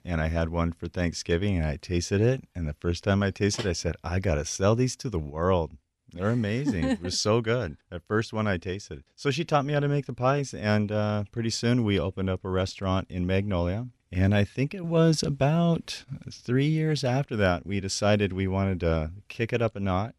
and i had one for thanksgiving and i tasted it and the first time i tasted it i said i gotta sell these to the world they're amazing it was so good the first one i tasted so she taught me how to make the pies and uh, pretty soon we opened up a restaurant in magnolia and I think it was about three years after that, we decided we wanted to kick it up a